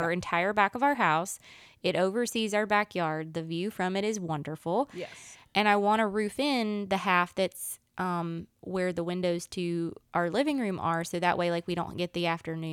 yep. entire back of our house, it oversees our backyard. The view from it is wonderful. Yes. And I want to roof in the half that's um, where the windows to our living room are. So that way, like, we don't get the